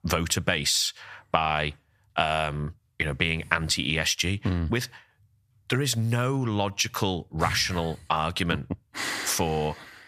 voter base by um, you know being anti-ESG mm. with there is no logical rational argument for,